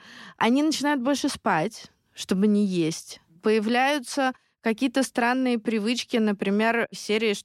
Они начинают больше спать, чтобы не есть. Появляются какие-то странные привычки, например, серии,